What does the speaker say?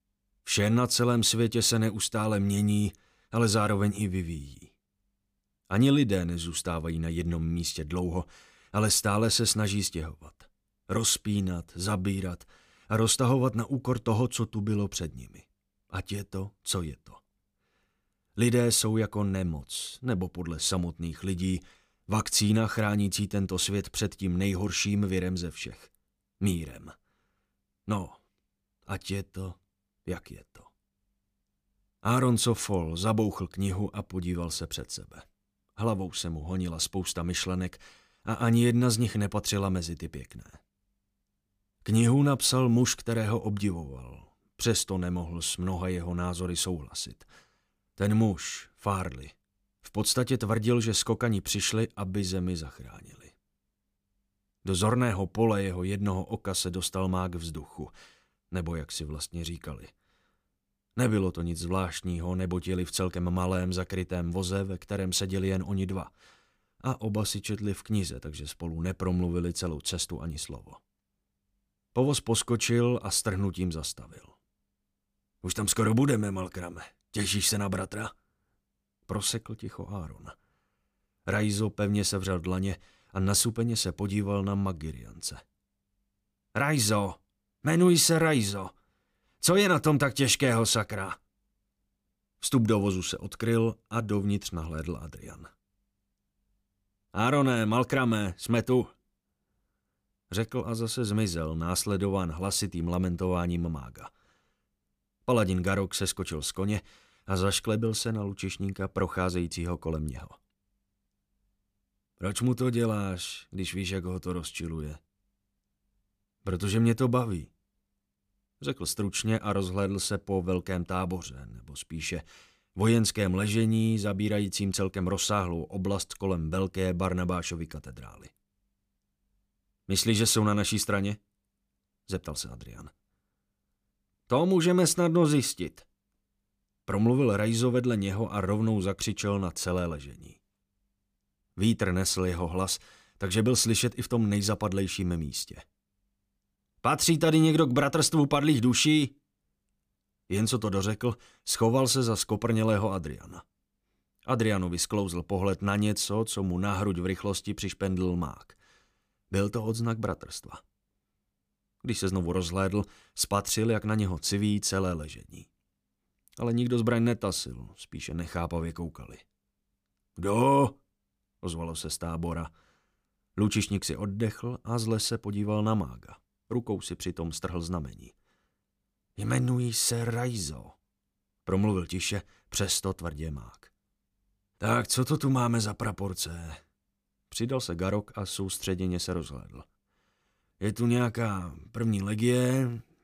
Vše na celém světě se neustále mění ale zároveň i vyvíjí. Ani lidé nezůstávají na jednom místě dlouho, ale stále se snaží stěhovat, rozpínat, zabírat a roztahovat na úkor toho, co tu bylo před nimi. Ať je to, co je to. Lidé jsou jako nemoc, nebo podle samotných lidí, vakcína chránící tento svět před tím nejhorším virem ze všech mírem. No, ať je to, jak je to. Aaron Sofol zabouchl knihu a podíval se před sebe. Hlavou se mu honila spousta myšlenek a ani jedna z nich nepatřila mezi ty pěkné. Knihu napsal muž, kterého obdivoval. Přesto nemohl s mnoha jeho názory souhlasit. Ten muž, Farley, v podstatě tvrdil, že skokani přišli, aby zemi zachránili. Do zorného pole jeho jednoho oka se dostal mák vzduchu, nebo jak si vlastně říkali, Nebylo to nic zvláštního, nebo jeli v celkem malém zakrytém voze, ve kterém seděli jen oni dva. A oba si četli v knize, takže spolu nepromluvili celou cestu ani slovo. Povoz poskočil a strhnutím zastavil. Už tam skoro budeme, Malkrame. Těšíš se na bratra? Prosekl ticho Aaron. Rajzo pevně sevřel dlaně a nasupeně se podíval na Magiriance. Rajzo! jmenuj se Rajzo. Co je na tom tak těžkého sakra? Vstup do vozu se odkryl a dovnitř nahlédl Adrian. Árone, malkrame, jsme tu. Řekl a zase zmizel, následován hlasitým lamentováním mága. Paladin Garok se skočil z koně a zašklebil se na lučišníka procházejícího kolem něho. Proč mu to děláš, když víš, jak ho to rozčiluje? Protože mě to baví řekl stručně a rozhlédl se po velkém táboře, nebo spíše vojenském ležení zabírajícím celkem rozsáhlou oblast kolem velké Barnabášovy katedrály. Myslíš, že jsou na naší straně? zeptal se Adrian. To můžeme snadno zjistit. Promluvil Rajzo vedle něho a rovnou zakřičel na celé ležení. Vítr nesl jeho hlas, takže byl slyšet i v tom nejzapadlejším místě. Patří tady někdo k bratrstvu padlých duší? Jen co to dořekl, schoval se za skoprnělého Adriana. Adrianu vysklouzl pohled na něco, co mu na hruď v rychlosti přišpendl mák. Byl to odznak bratrstva. Když se znovu rozhlédl, spatřil, jak na něho civí celé ležení. Ale nikdo zbraň netasil, spíše nechápavě koukali. Kdo? ozvalo se z tábora. Lučišník si oddechl a zle se podíval na mága. Rukou si přitom strhl znamení. Jmenuji se Rajzo, promluvil tiše, přesto tvrdě mák. Tak, co to tu máme za praporce? Přidal se Garok a soustředěně se rozhlédl. Je tu nějaká první legie,